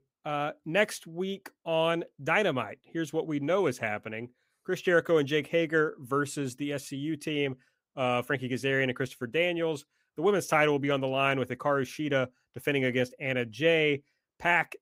Uh, next week on dynamite. Here's what we know is happening. Chris Jericho and Jake Hager versus the SCU team, uh, Frankie Kazarian and Christopher Daniels. The women's title will be on the line with the Shida defending against Anna J pack